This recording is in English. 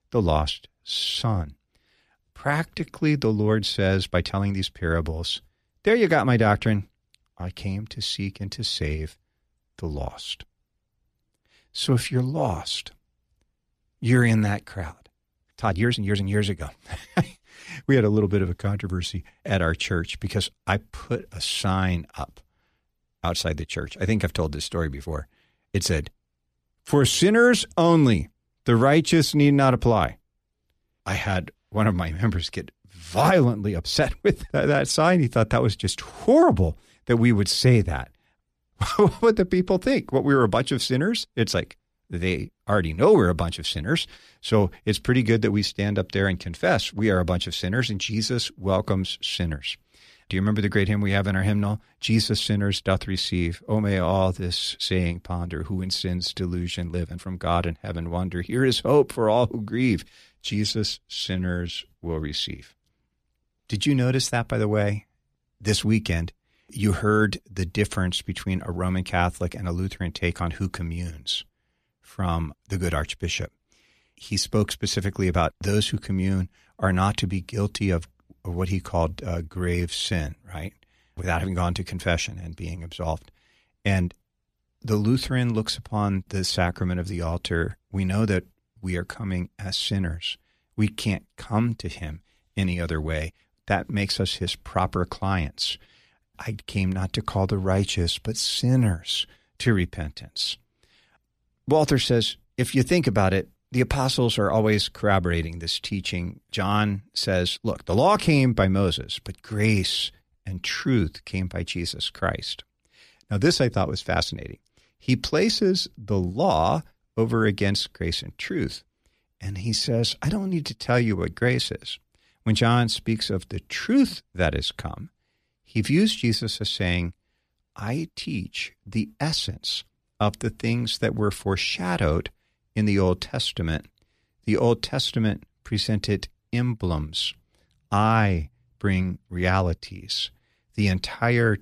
the lost son. Practically, the Lord says by telling these parables, there you got my doctrine. I came to seek and to save the lost. So if you're lost, you're in that crowd. Todd, years and years and years ago, we had a little bit of a controversy at our church because I put a sign up outside the church. I think I've told this story before. It said, For sinners only, the righteous need not apply. I had one of my members get. Violently upset with that sign. He thought that was just horrible that we would say that. what would the people think? What, we were a bunch of sinners? It's like they already know we're a bunch of sinners. So it's pretty good that we stand up there and confess we are a bunch of sinners and Jesus welcomes sinners. Do you remember the great hymn we have in our hymnal? Jesus, sinners doth receive. Oh, may all this saying ponder who in sin's delusion live and from God in heaven wonder. Here is hope for all who grieve. Jesus, sinners will receive. Did you notice that, by the way? This weekend, you heard the difference between a Roman Catholic and a Lutheran take on who communes from the good archbishop. He spoke specifically about those who commune are not to be guilty of what he called uh, grave sin, right? Without having gone to confession and being absolved. And the Lutheran looks upon the sacrament of the altar. We know that we are coming as sinners, we can't come to him any other way. That makes us his proper clients. I came not to call the righteous, but sinners to repentance. Walter says, if you think about it, the apostles are always corroborating this teaching. John says, look, the law came by Moses, but grace and truth came by Jesus Christ. Now, this I thought was fascinating. He places the law over against grace and truth, and he says, I don't need to tell you what grace is. When John speaks of the truth that has come, he views Jesus as saying, I teach the essence of the things that were foreshadowed in the Old Testament. The Old Testament presented emblems, I bring realities. The entire